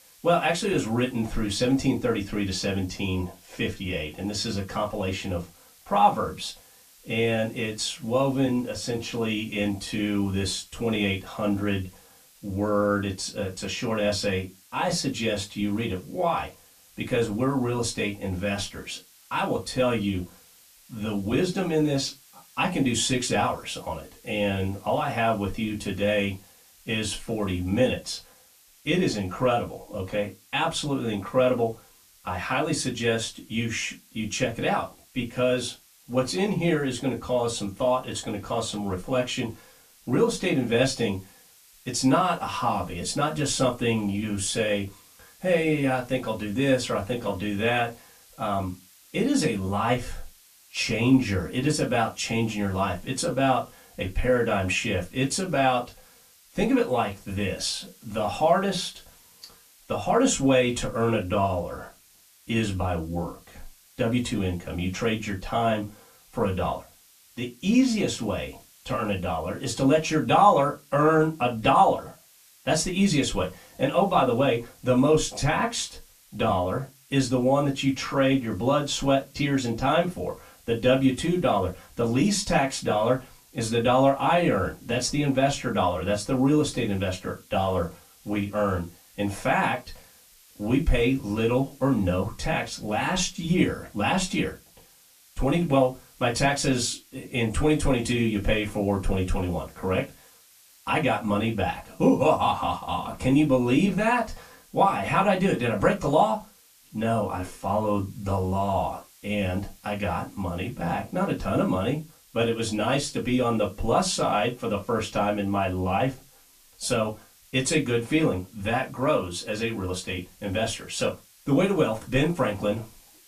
well, actually, it was written through 1733 to 1758. And this is a compilation of Proverbs. And it's woven essentially into this 2800 word. It's, uh, it's a short essay. I suggest you read it. Why? Because we're real estate investors. I will tell you the wisdom in this, I can do six hours on it. And all I have with you today is 40 minutes. It is incredible, okay, absolutely incredible. I highly suggest you sh- you check it out because what's in here is going to cause some thought. It's going to cause some reflection. Real estate investing—it's not a hobby. It's not just something you say, "Hey, I think I'll do this" or "I think I'll do that." Um, it is a life changer. It is about changing your life. It's about a paradigm shift. It's about. Think of it like this, the hardest the hardest way to earn a dollar is by work, W2 income. You trade your time for a dollar. The easiest way to earn a dollar is to let your dollar earn a dollar. That's the easiest way. And oh by the way, the most taxed dollar is the one that you trade your blood, sweat, tears and time for, the W2 dollar. The least taxed dollar is the dollar I earn. That's the investor dollar. That's the real estate investor dollar we earn. In fact, we pay little or no tax. Last year, last year, 20, well, my taxes in 2022, you pay for 2021, correct? I got money back. Ooh, ha, ha, ha, ha. Can you believe that? Why? How'd I do it? Did I break the law? No, I followed the law and I got money back. Not a ton of money but it was nice to be on the plus side for the first time in my life so it's a good feeling that grows as a real estate investor so the way to wealth ben franklin